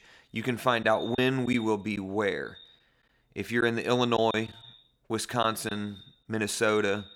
you can find out when we will be where. If you're in the Illinois, Wisconsin, Minnesota,